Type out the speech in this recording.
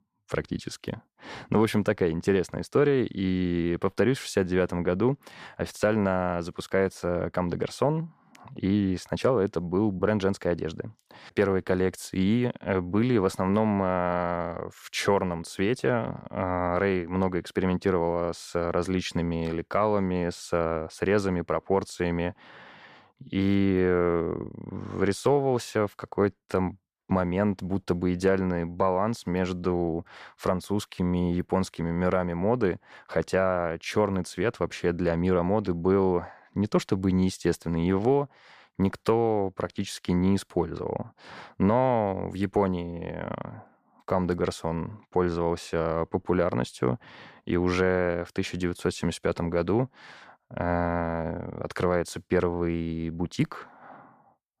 практически. Ну, в общем, такая интересная история. И повторюсь, в 69-м году официально запускается Камда Гарсон. И сначала это был бренд женской одежды. первой коллекции были в основном в черном цвете. Рэй много экспериментировала с различными лекалами, с срезами, пропорциями. И вырисовывался в какой-то момент, будто бы идеальный баланс между французскими и японскими мирами моды, хотя черный цвет вообще для мира моды был не то чтобы неестественный, его никто практически не использовал. Но в Японии Камде Гарсон пользовался популярностью, и уже в 1975 году открывается первый бутик.